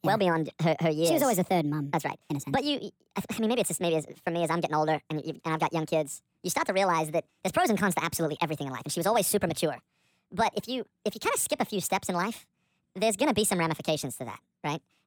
Yeah. well beyond her, her years she was always a third mum that's right in a sense but you i, th- I mean maybe it's just maybe as, for me as i'm getting older and you and i've got young kids you start to realize that there's pros and cons to absolutely everything in life and she was always super mature but if you if you kind of skip a few steps in life there's going to be some ramifications to that right